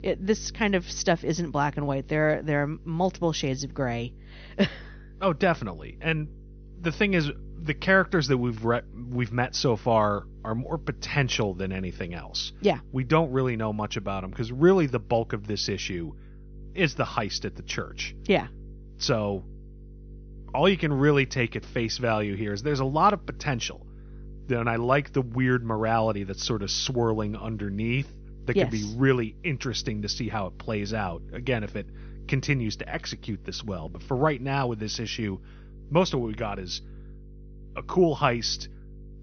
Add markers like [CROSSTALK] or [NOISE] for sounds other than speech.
It, this kind of stuff isn't black and white. There, are, there are multiple shades of gray. [LAUGHS] oh, definitely. And the thing is, the characters that we've re- we've met so far are more potential than anything else. Yeah, we don't really know much about them because really the bulk of this issue is the heist at the church. Yeah. So all you can really take at face value here is there's a lot of potential, and I like the weird morality that's sort of swirling underneath that can yes. be really interesting to see how it plays out again if it continues to execute this well but for right now with this issue most of what we got is a cool heist